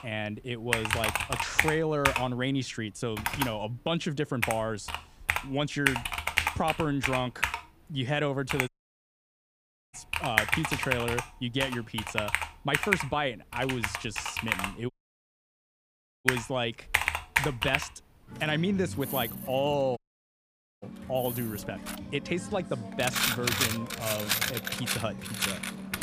and it was like a trailer on Rainy Street. So you know, a bunch of different bars. Once you're proper and drunk, you head over to this uh, pizza trailer. You get your pizza. My first bite, I was just smitten. It was like the best, and I mean this with like all all due respect. It tasted like the best version of a Pizza Hut pizza.